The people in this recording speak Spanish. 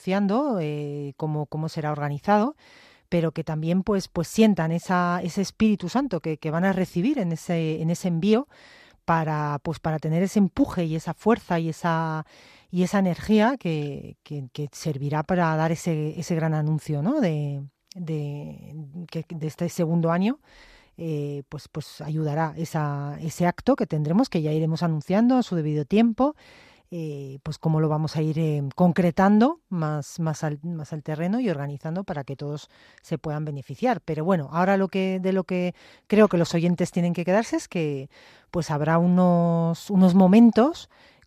eh, cómo, cómo será organizado, pero que también pues, pues sientan esa, ese Espíritu Santo que, que van a recibir en ese, en ese envío para, pues, para tener ese empuje y esa fuerza y esa, y esa energía que, que, que servirá para dar ese, ese gran anuncio ¿no? de, de, de este segundo año. Eh, pues pues ayudará esa, ese acto que tendremos que ya iremos anunciando a su debido tiempo eh, pues cómo lo vamos a ir eh, concretando más más al más al terreno y organizando para que todos se puedan beneficiar pero bueno ahora lo que de lo que creo que los oyentes tienen que quedarse es que pues habrá unos unos momentos